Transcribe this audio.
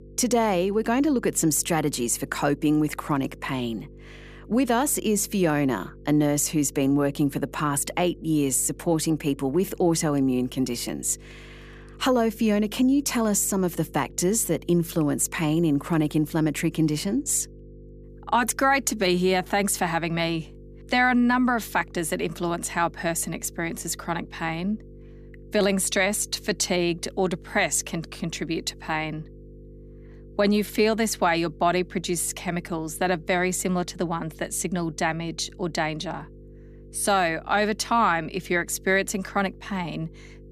today we're going to look at some strategies for coping with chronic pain. With us is Fiona, a nurse who's been working for the past eight years supporting people with autoimmune conditions. Hello, Fiona, can you tell us some of the factors that influence pain in chronic inflammatory conditions? Oh, it's great to be here. Thanks for having me. There are a number of factors that influence how a person experiences chronic pain. Feeling stressed, fatigued, or depressed can contribute to pain. When you feel this way, your body produces chemicals that are very similar to the ones that signal damage or danger. So, over time, if you're experiencing chronic pain,